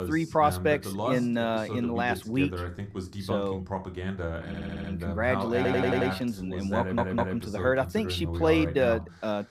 three prospects in uh in the last week so i mean congratulations and, and welcome to the herd i think she played uh uh